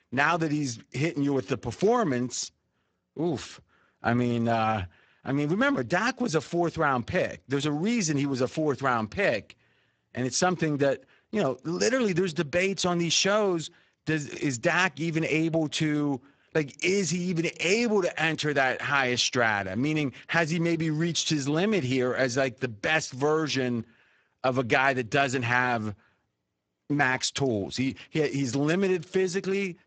Now that he's hitting you with the performance, oof. I mean, uh, I mean. Remember, Dak was a fourth round pick. There's a reason he was a fourth round pick, and it's something that you know. Literally, there's debates on these shows. Does is Dak even able to like? Is he even able to enter that highest strata? Meaning, has he maybe reached his limit here as like the best version of a guy that doesn't have. Max tools. He, he He's limited physically